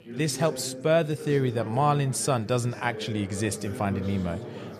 This helps spur the theory that Marlin's son doesn't actually exist in finding Nemo,